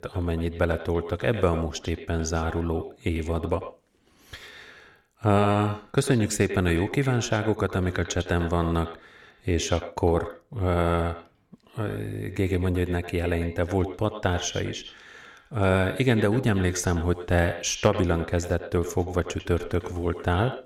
amennyit beletoltak ebbe a most éppen záruló évadba. Uh, köszönjük szépen a jó kívánságokat, amik a cseten vannak, és akkor... Uh, Gége mondja, hogy neki eleinte volt pattársa is. Igen, de úgy emlékszem, hogy te stabilan kezdettől fogva csütörtök voltál.